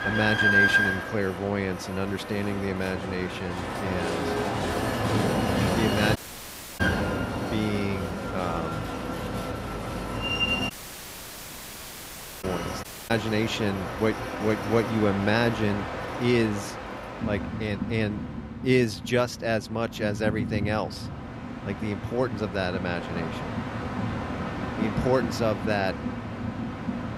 imagination and clairvoyance and understanding the imagination and the imagination being um. clairvoyance. imagination, what what what you imagine is like and and is just as much as everything else. Like the importance of that imagination, the importance of that